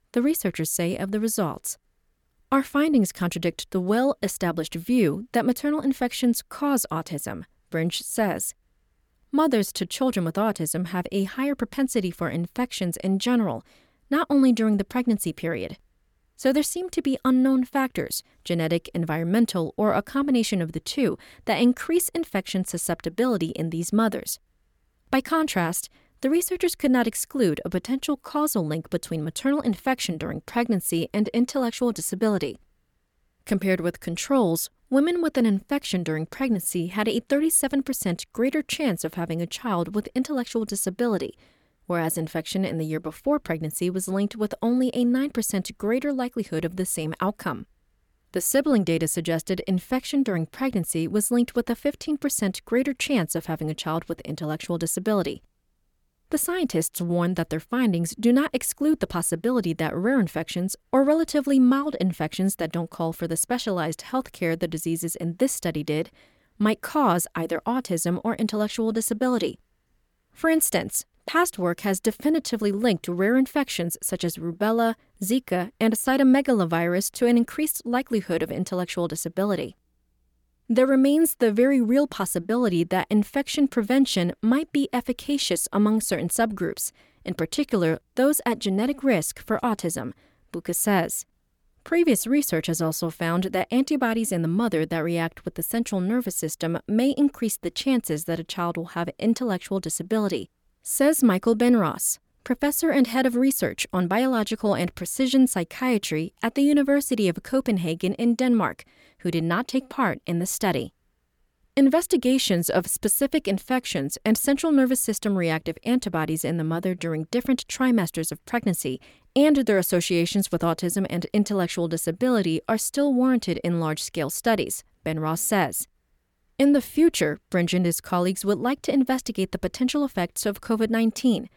the researchers say of the results. Our findings contradict the well established view that maternal infections cause autism, Brinch says. Mothers to children with autism have a higher propensity for infections in general, not only during the pregnancy period. So, there seem to be unknown factors, genetic, environmental, or a combination of the two, that increase infection susceptibility in these mothers. By contrast, the researchers could not exclude a potential causal link between maternal infection during pregnancy and intellectual disability. Compared with controls, women with an infection during pregnancy had a 37% greater chance of having a child with intellectual disability whereas infection in the year before pregnancy was linked with only a 9% greater likelihood of the same outcome the sibling data suggested infection during pregnancy was linked with a 15% greater chance of having a child with intellectual disability the scientists warned that their findings do not exclude the possibility that rare infections or relatively mild infections that don't call for the specialized health care the diseases in this study did might cause either autism or intellectual disability for instance Past work has definitively linked rare infections such as rubella, Zika, and cytomegalovirus to an increased likelihood of intellectual disability. There remains the very real possibility that infection prevention might be efficacious among certain subgroups, in particular those at genetic risk for autism, Bucca says. Previous research has also found that antibodies in the mother that react with the central nervous system may increase the chances that a child will have intellectual disability. Says Michael Benross, professor and head of research on biological and precision psychiatry at the University of Copenhagen in Denmark, who did not take part in the study. Investigations of specific infections and central nervous system reactive antibodies in the mother during different trimesters of pregnancy and their associations with autism and intellectual disability are still warranted in large scale studies, Benross says. In the future, Brinj and his colleagues would like to investigate the potential effects of COVID 19,